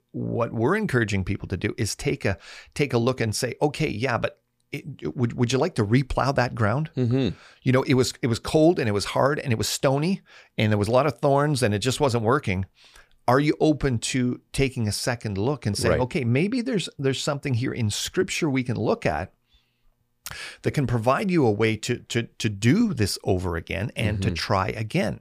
what we're encouraging people to do is take a take a look and say, okay, yeah, but it, would would you like to replow that ground? Mm-hmm. You know, it was it was cold and it was hard and it was stony and there was a lot of thorns and it just wasn't working. Are you open to taking a second look and say, right. okay, maybe there's there's something here in Scripture we can look at that can provide you a way to to to do this over again and mm-hmm. to try again?